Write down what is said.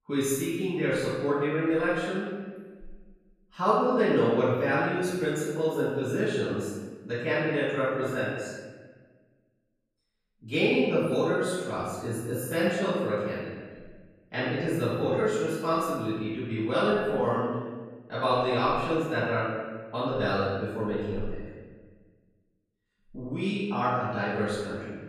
Who is seeking their support during election? How will they know what values, principles, and positions the candidate represents? Gaining the voter's trust is essential for a candidate, and it is the voter's responsibility to be well informed about the options that are on the ballot before making a pick. We are a diverse country,